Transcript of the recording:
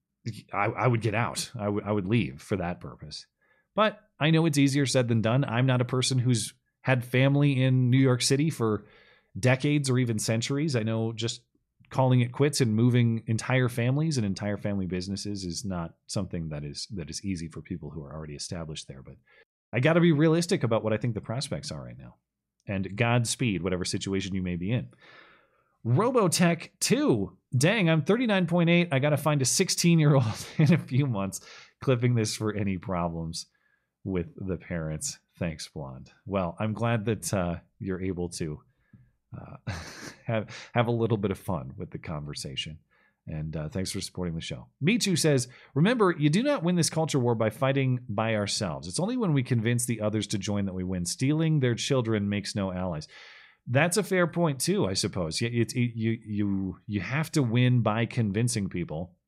I would get out. I would I would leave for that purpose. But I know it's easier said than done. I'm not a person who's had family in New York City for decades or even centuries. I know just Calling it quits and moving entire families and entire family businesses is not something that is that is easy for people who are already established there. But I got to be realistic about what I think the prospects are right now. And Godspeed, whatever situation you may be in. Robotech 2. Dang, I'm 39.8. I got to find a 16 year old in a few months clipping this for any problems with the parents. Thanks, Blonde. Well, I'm glad that uh, you're able to. Uh, have have a little bit of fun with the conversation and uh, thanks for supporting the show me too says remember you do not win this culture war by fighting by ourselves it's only when we convince the others to join that we win stealing their children makes no allies that's a fair point too i suppose it's, it, you, you, you have to win by convincing people